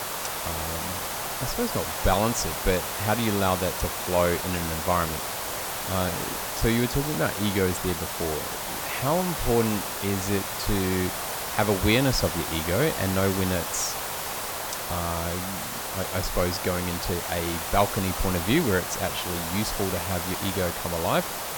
I suppose, not balance it, but how do you allow that to flow in an environment? Uh, so you were talking about egos there before. How important is it to have awareness of your ego and know when it's uh, I, I suppose going into a balcony point of view where it's actually useful to have your ego come alive,